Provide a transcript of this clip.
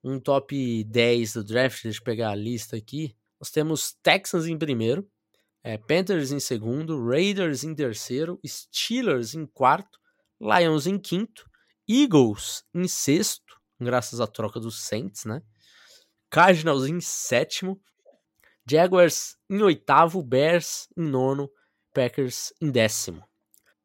um top 10 do draft. Deixa eu pegar a lista aqui: Nós temos Texans em primeiro, é, Panthers em segundo, Raiders em terceiro, Steelers em quarto, Lions em quinto, Eagles em sexto, graças à troca dos Saints, né? Cardinals em sétimo. Jaguars em oitavo, Bears em nono, Packers em décimo.